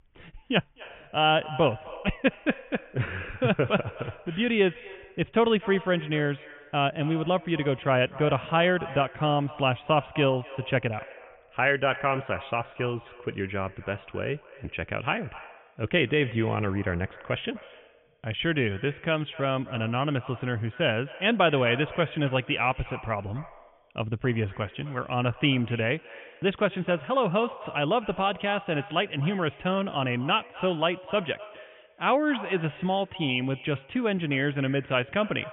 yeah uh, both. the beauty is it's totally free for engineers uh, and we would love for you to go try it go to hired.com slash soft skills to check it out hired.com slash soft skills quit your job the best way and check out hired okay dave do you want to read our next question i sure do this comes from an anonymous listener who says and by the way this question is like the opposite problem of the previous question we're on a theme today this question says hello hosts i love the podcast and its light and humorous tone on a not so light subject Ours is a small team with just two engineers in a mid sized company.